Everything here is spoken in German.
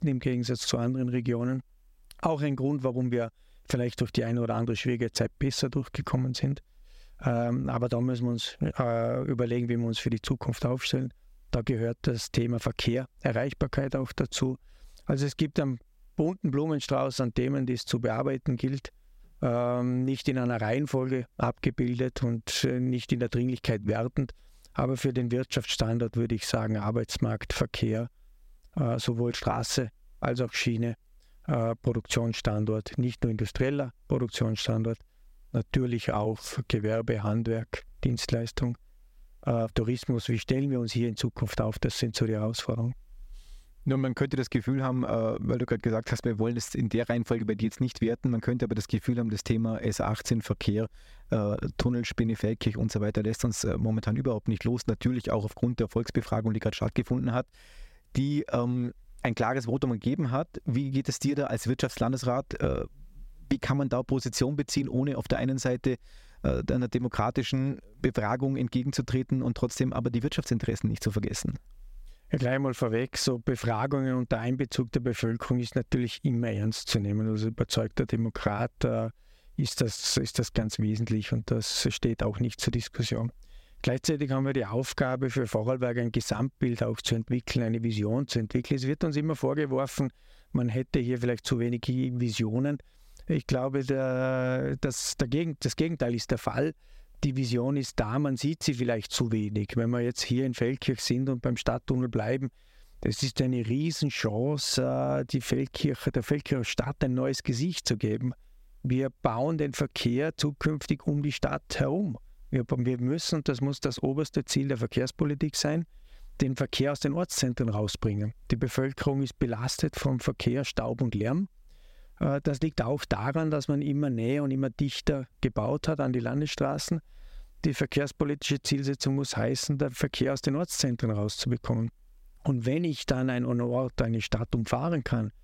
im Gegensatz zu anderen Regionen. Auch ein Grund, warum wir vielleicht durch die eine oder andere schwierige Zeit besser durchgekommen sind. Ähm, aber da müssen wir uns äh, überlegen, wie wir uns für die Zukunft aufstellen. Da gehört das Thema Verkehr, Erreichbarkeit auch dazu. Also es gibt einen bunten Blumenstrauß an Themen, die es zu bearbeiten gilt. Ähm, nicht in einer Reihenfolge abgebildet und nicht in der Dringlichkeit wertend. Aber für den Wirtschaftsstandort würde ich sagen Arbeitsmarkt, Verkehr, äh, sowohl Straße als auch Schiene, äh, Produktionsstandort, nicht nur industrieller Produktionsstandort, natürlich auch Gewerbe, Handwerk, Dienstleistung, äh, Tourismus. Wie stellen wir uns hier in Zukunft auf? Das sind so die Herausforderungen. Nur man könnte das Gefühl haben, äh, weil du gerade gesagt hast, wir wollen es in der Reihenfolge bei dir jetzt nicht werten, man könnte aber das Gefühl haben, das Thema S18 Verkehr. Uh, Tunnelspinnefeldkrieg und so weiter lässt uns uh, momentan überhaupt nicht los. Natürlich auch aufgrund der Volksbefragung, die gerade stattgefunden hat, die um, ein klares Votum gegeben hat. Wie geht es dir da als Wirtschaftslandesrat? Uh, wie kann man da Position beziehen, ohne auf der einen Seite uh, einer demokratischen Befragung entgegenzutreten und trotzdem aber die Wirtschaftsinteressen nicht zu vergessen? Ja, gleich mal vorweg: So Befragungen und der Einbezug der Bevölkerung ist natürlich immer ernst zu nehmen. Also überzeugter Demokrat, uh ist das, ist das ganz wesentlich und das steht auch nicht zur Diskussion. Gleichzeitig haben wir die Aufgabe für Vorarlberg ein Gesamtbild auch zu entwickeln, eine Vision zu entwickeln. Es wird uns immer vorgeworfen, man hätte hier vielleicht zu wenige Visionen. Ich glaube, der, das, der Gegend, das Gegenteil ist der Fall. Die Vision ist da, man sieht sie vielleicht zu wenig. Wenn wir jetzt hier in Feldkirch sind und beim Stadttunnel bleiben, das ist eine Riesenchance, die Feldkirche, der Feldkirche der Stadt ein neues Gesicht zu geben. Wir bauen den Verkehr zukünftig um die Stadt herum. Wir müssen, und das muss das oberste Ziel der Verkehrspolitik sein, den Verkehr aus den Ortszentren rausbringen. Die Bevölkerung ist belastet vom Verkehr, Staub und Lärm. Das liegt auch daran, dass man immer näher und immer dichter gebaut hat an die Landesstraßen. Die verkehrspolitische Zielsetzung muss heißen, den Verkehr aus den Ortszentren rauszubekommen. Und wenn ich dann einen Ort, eine Stadt umfahren kann,